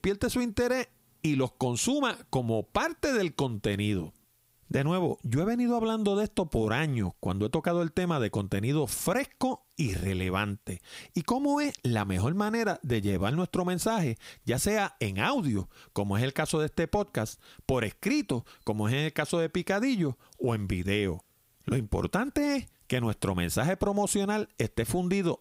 su interés y los consuma como parte del contenido. De nuevo, yo he venido hablando de esto por años, cuando he tocado el tema de contenido fresco y relevante. ¿Y cómo es la mejor manera de llevar nuestro mensaje, ya sea en audio, como es el caso de este podcast, por escrito, como es en el caso de Picadillo, o en video? Lo importante es que nuestro mensaje promocional esté fundido